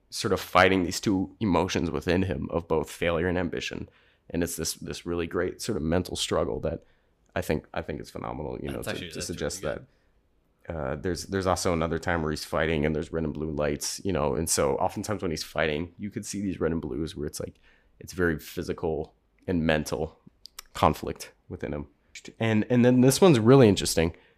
sort of fighting these two emotions within him of both failure and ambition and it's this this really great sort of mental struggle that i think i think is phenomenal you know that's to, to suggest really that uh, there's there's also another time where he's fighting and there's red and blue lights you know and so oftentimes when he's fighting you could see these red and blues where it's like it's very physical and mental conflict within him and and then this one's really interesting